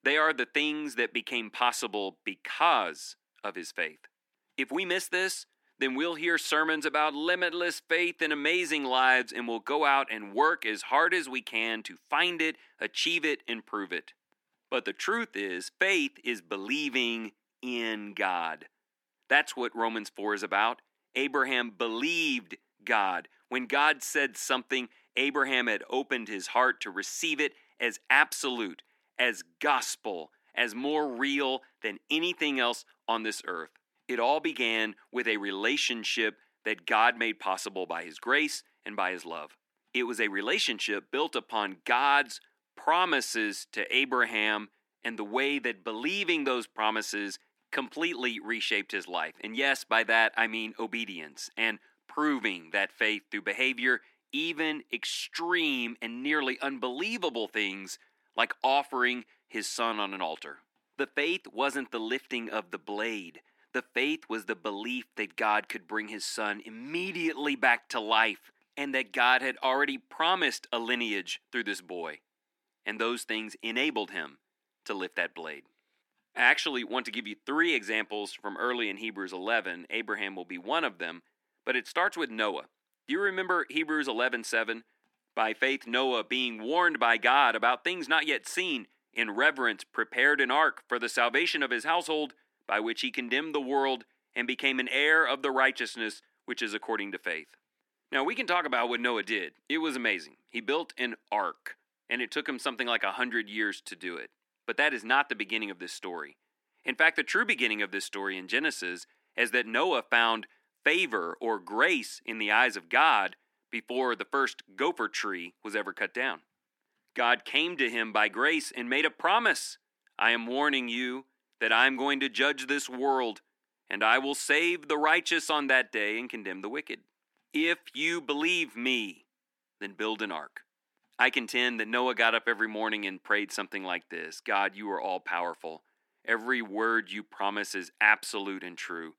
they are the things that became possible because of his faith. If we miss this, then we'll hear sermons about limitless faith and amazing lives and we'll go out and work as hard as we can to find it, achieve it and prove it. But the truth is, faith is believing in God. That's what Romans 4 is about. Abraham believed God. When God said something, Abraham had opened his heart to receive it as absolute, as gospel, as more real than anything else on this earth, it all began with a relationship that God made possible by His grace and by His love. It was a relationship built upon God's promises to Abraham and the way that believing those promises completely reshaped his life. And yes, by that I mean obedience and proving that faith through behavior, even extreme and nearly unbelievable things like offering His Son on an altar the faith wasn't the lifting of the blade the faith was the belief that god could bring his son immediately back to life and that god had already promised a lineage through this boy and those things enabled him to lift that blade i actually want to give you 3 examples from early in hebrews 11 abraham will be one of them but it starts with noah do you remember hebrews 11:7 by faith noah being warned by god about things not yet seen in reverence prepared an ark for the salvation of his household by which he condemned the world and became an heir of the righteousness which is according to faith. now we can talk about what noah did it was amazing he built an ark and it took him something like a hundred years to do it but that is not the beginning of this story in fact the true beginning of this story in genesis is that noah found favor or grace in the eyes of god before the first gopher tree was ever cut down. God came to him by grace and made a promise. I am warning you that I am going to judge this world, and I will save the righteous on that day and condemn the wicked. If you believe me, then build an ark. I contend that Noah got up every morning and prayed something like this God, you are all powerful. Every word you promise is absolute and true.